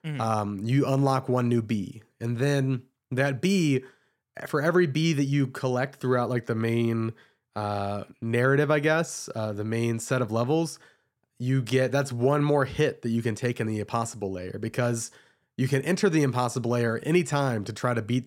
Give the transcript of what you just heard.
um, you unlock one new B. And then that B, for every B that you collect throughout like the main uh narrative, I guess, uh the main set of levels, you get that's one more hit that you can take in the impossible layer because you can enter the impossible layer anytime to try to beat